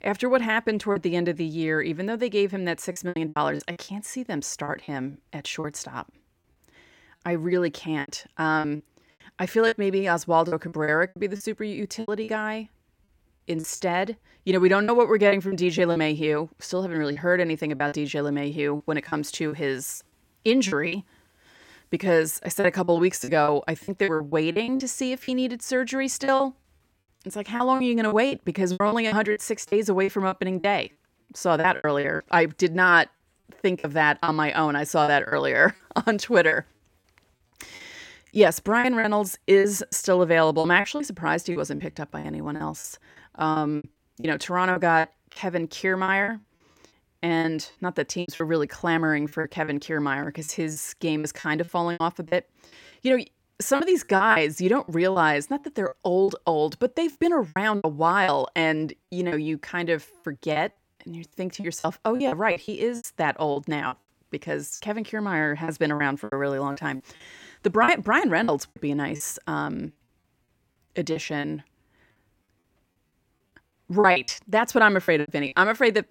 after what happened toward the end of the year, even though they gave him that six million dollars, I can't see them start him at shortstop. I really can't. Um I feel like maybe Oswaldo Cabrera could be the super utility guy instead. You know, we don't know what we're getting from DJ LeMayhew. Still haven't really heard anything about DJ LeMayhew when it comes to his injury, because I said a couple of weeks ago, I think they were waiting to see if he needed surgery still. It's like, how long are you going to wait? Because we're only 106 days away from opening day. Saw that earlier. I did not think of that on my own. I saw that earlier on Twitter. Yes, Brian Reynolds is still available. I'm actually surprised he wasn't picked up by anyone else. Um, you know, Toronto got Kevin Kiermeyer, and not that teams were really clamoring for Kevin Kiermeyer because his game is kind of falling off a bit. You know, some of these guys, you don't realize, not that they're old, old, but they've been around a while, and you know, you kind of forget and you think to yourself, oh, yeah, right, he is that old now because Kevin Kiermeyer has been around for a really long time. The Brian, Brian Reynolds would be a nice um, addition. Right. That's what I'm afraid of, Vinny. I'm afraid that